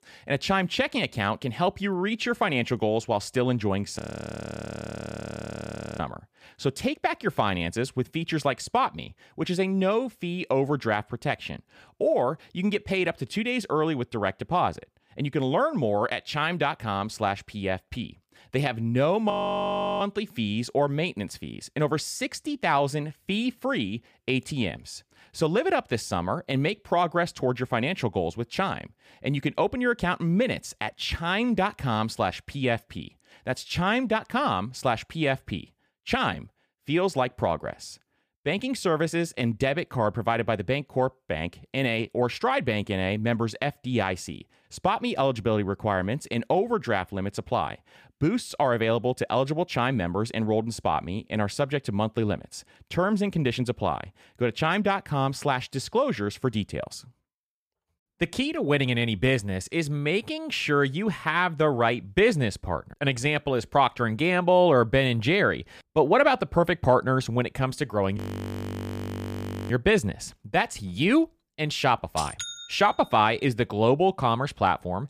And a Chime checking account can help you reach your financial goals while still enjoying summer. So take back your finances with features like SpotMe, which is a no fee overdraft protection. Or you can get paid up to two days early with direct deposit. And you can learn more at chime.com slash PFP. They have no monthly fees or maintenance fees and over 60,000 fee free ATMs. So live it up this summer and make progress towards your financial goals with Chime. And you can open your account in minutes at chime.com slash PFP. That's chime.com slash PFP. Chime feels like progress. Banking services and debit card provided by the Bank Corp Bank NA or Stride Bank NA members FDIC. SpotMe eligibility requirements and overdraft limits apply. Boosts are available to eligible Chime members enrolled in SpotMe and are subject to monthly limits. Terms and conditions apply. Go to chime.com/disclosures for details. The key to winning in any business is making sure you have the right business partner. An example is Procter and Gamble or Ben & Jerry. But what about the perfect partners when it comes to growing your business? That's you and Shopify. Shopify is the global commerce platform